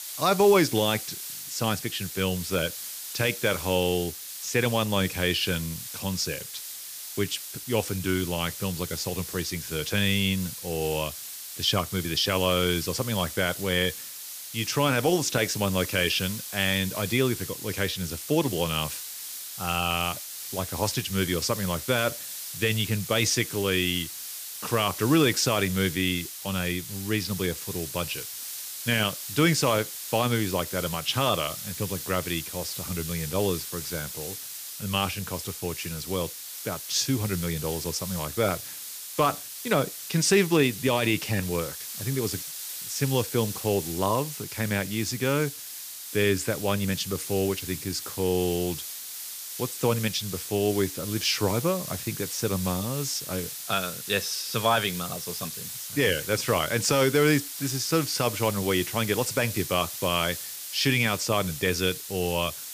I've always liked science fiction films that take that whole set in one location concept, which you often do, like films like Assault and Precinct 13 or the shark movie The Shallows or something like that, where you try and have all the stakes in one location. And ideally, if the location is affordable enough, uh, like a hostage movie or something like that then you can basically craft a really exciting movie on a reasonably affordable budget. Now, doing so five movies like that are much harder and films like Gravity cost 100 million dollars for example and The Martian cost a fortune as well about 200 million dollars or something like that. But, you know, conceivably the idea can work. I think there was a similar film called Love that came out years ago. There's that one you mentioned before which I think is called what's the one you mentioned before with a schreiber? i think that's set on mars. I- uh, yes, surviving mars or something. I yeah, think. that's right. and so there is, there's this sort of subgenre where you're trying to get lots of bang for your buck by shooting outside in a desert or